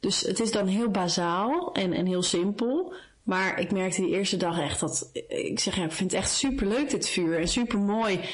dus het is dan heel bazaal en, en heel simpel... Maar ik merkte die eerste dag echt dat. Ik zeg ja, ik vind het echt super leuk dit vuur en super mooi.